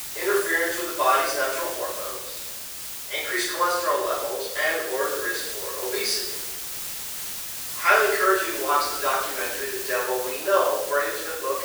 interference with the body's natural hormones increased cholesterol levels and or the risk for obesity i highly encourage you to watch the documentary the devil we know for an intimate look